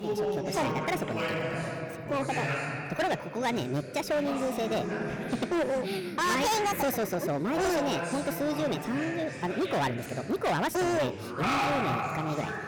えー、京都市内だったらそ,そこに行けるってことなんですよね。なるほどところがここがねめっちゃ少人数制で。う うん、うんあ員があったりるんうそうそうそうそう毎年ね本当、うん、数十名三十302校あるんですけど二校合わせてもね四十、うんうん、名いかないぐらいの